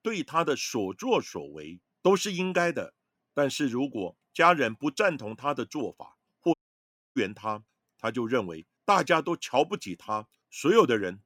对他的所作所为都是应该的。但是如果家人不赞同他的做法，或援他，他就认为大家都瞧不起他，所有的人